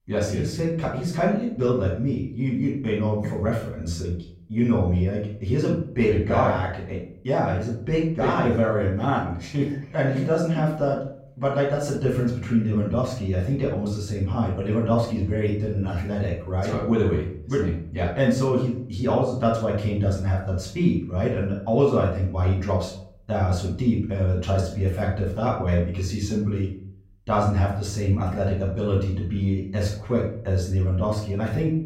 Yes, he He's is. Like, he's kind of like built like me. You, you, you know, for reference, like you know me. Like he's a big, big guy. Bag. Yeah, he's a big guy. Big Bavarian man, and he doesn't have that. But like that's the difference between Lewandowski. I think they're almost the same height. But Lewandowski is very thin and athletic, right? It's quite willowy, isn't he? Yeah, and so he he also that's why Kane doesn't have that speed, right? And also I think why he drops uh, so deep and uh, tries to be effective that way because he simply doesn't have the same athletic ability to be as quick as Lewandowski. And I think